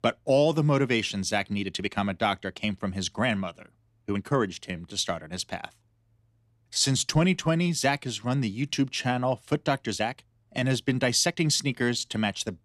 but all the motivation Zach needed to become a doctor came from his grandmother who encouraged him to start on his path. Since 2020, Zach has run the YouTube channel Foot Doctor Zach and has been dissecting sneakers to match the